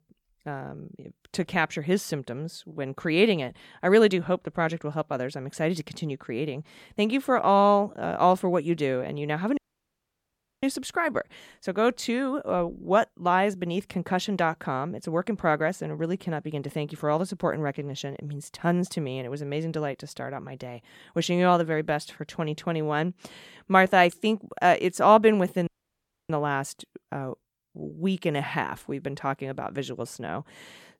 Um, to capture his symptoms when creating it. I really do hope the project will help others. I'm excited to continue creating. Thank you for all uh, all for what you do, and you now have a new subscriber. So go to uh, whatliesbeneathconcussion.com. It's a work in progress, and I really cannot begin to thank you for all the support and recognition. It means tons to me, and it was an amazing delight to start out my day. Wishing you all the very best for 2021. Martha, I think uh, it's all been within the last uh, week and a half we've been talking about visual snow.